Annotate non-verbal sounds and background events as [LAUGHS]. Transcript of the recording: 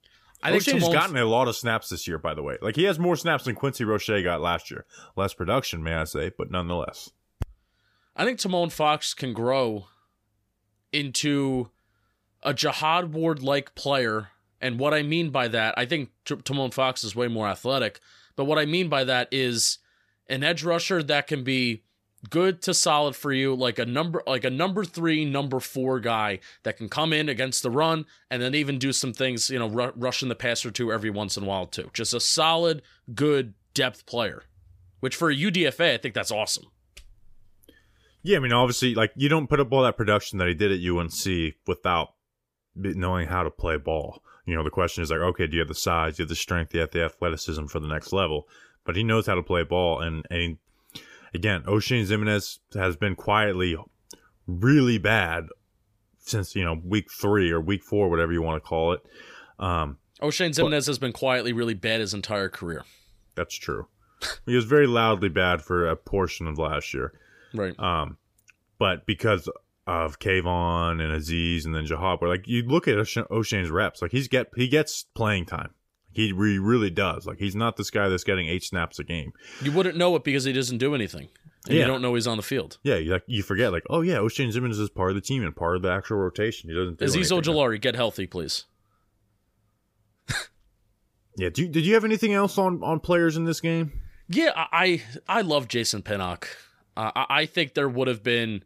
i Roche think he's gotten F- a lot of snaps this year by the way like he has more snaps than quincy Roche got last year less production may i say but nonetheless i think Timon fox can grow into a jihad ward like player and what I mean by that, I think Timon Fox is way more athletic. But what I mean by that is an edge rusher that can be good to solid for you, like a number, like a number three, number four guy that can come in against the run and then even do some things, you know, r- rushing the passer two every once in a while too. Just a solid, good depth player. Which for a UDFA, I think that's awesome. Yeah, I mean, obviously, like you don't put up all that production that he did at UNC without knowing how to play ball. You know, the question is like, okay, do you have the size, do you have the strength, do you have the athleticism for the next level? But he knows how to play ball. And, and he, again, Oshane Zimenez has been quietly really bad since, you know, week three or week four, whatever you want to call it. Um, Oshane Zimenez has been quietly really bad his entire career. That's true. [LAUGHS] he was very loudly bad for a portion of last year. Right. Um, but because. Of Kayvon and Aziz and then Jahab, where like you look at O'Shane's reps, like he's get he gets playing time, he, he really does. Like he's not this guy that's getting eight snaps a game. You wouldn't know it because he doesn't do anything, and yeah. you don't know he's on the field. Yeah, you like you forget, like oh yeah, O'Shane Simmons is part of the team and part of the actual rotation. He doesn't do Aziz Ojolari get healthy, please. [LAUGHS] yeah, do, did you have anything else on, on players in this game? Yeah, I I love Jason Pinnock. I uh, I think there would have been.